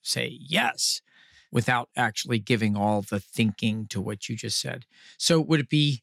say yes without actually giving all the thinking to what you just said so would it be